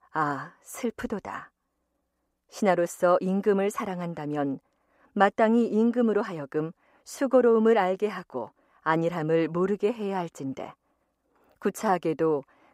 아 슬프도다. 신하로서 임금을 사랑한다면 마땅히 임금으로 하여금 수고로움을 알게 하고 안일함을 모르게 해야 할진데 구차하게도